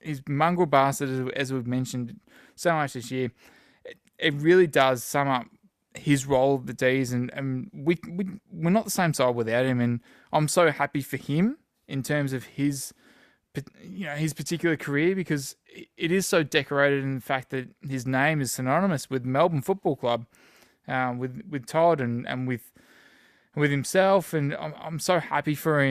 his mongrel bastard as we've mentioned so much this year, it, it really does sum up his role, of the ds, and and we, we we're not the same side without him, and I'm so happy for him in terms of his you know his particular career because it is so decorated in the fact that his name is synonymous with Melbourne Football Club. Uh, with with Todd and and with, with himself and I'm I'm so happy for